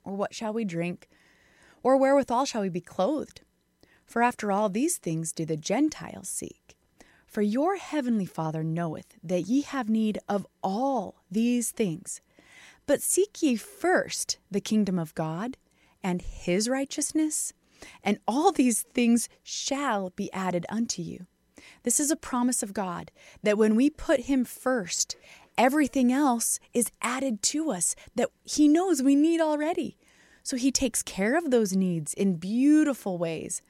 or what shall we drink? Or wherewithal shall we be clothed? For after all these things do the Gentiles seek. For your heavenly Father knoweth that ye have need of all these things. But seek ye first the kingdom of God and his righteousness, and all these things shall be added unto you. This is a promise of God that when we put him first, everything else is added to us that he knows we need already. So he takes care of those needs in beautiful ways,